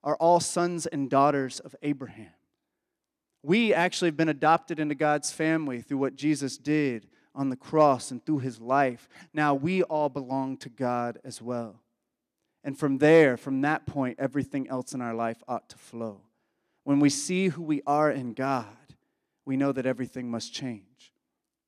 are all sons and daughters of Abraham. We actually have been adopted into God's family through what Jesus did. On the cross and through his life, now we all belong to God as well. And from there, from that point, everything else in our life ought to flow. When we see who we are in God, we know that everything must change.